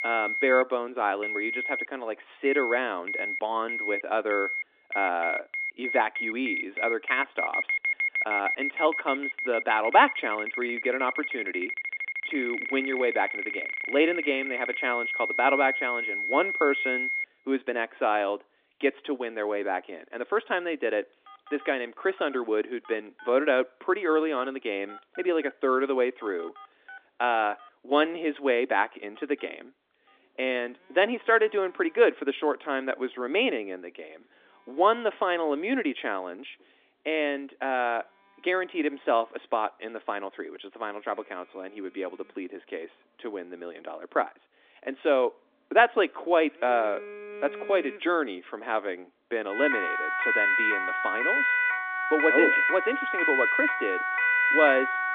um, bare bones island where you just have to kind of like sit around and bond with other uh, evacuees, other cast offs. Uh, until comes the battle back challenge where you get an opportunity to win your way back into the game late in the game they have a challenge called the battle back challenge and one person who has been exiled gets to win their way back in and the first time they did it this guy named chris underwood who'd been voted out pretty early on in the game maybe like a third of the way through uh won his way back into the game and then he started doing pretty good for the short time that was remaining in the game won the final immunity challenge and uh Guaranteed himself a spot in the final three, which is the final tribal council, and he would be able to plead his case to win the million dollar prize. And so that's like quite a, that's quite a journey from having been eliminated to then be in the finals. But what's in, what's interesting about what Chris did was